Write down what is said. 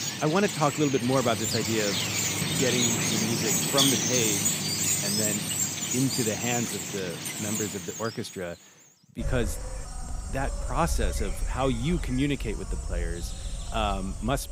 I wanna talk a little bit more about this idea of getting the music from the page and then. Into the hands of the members of the orchestra, because that process of how you communicate with the players um, must